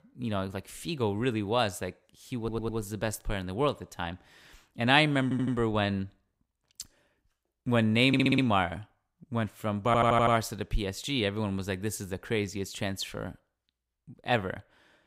You know, like Figo really was like he was the best player in the world at the time. And I remember when when Neymar went from Barca to PSG, everyone was like, "This is the craziest transfer ever,"